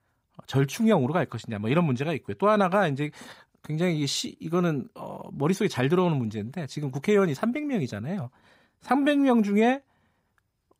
어, 절충형으로 갈 것이냐 뭐 이런 문제가 있고요. 또 하나가 이제 굉장히 시, 이거는 어, 머릿속에 잘 들어오는 문제인데 지금 국회의원이 300명이잖아요. 300명 중에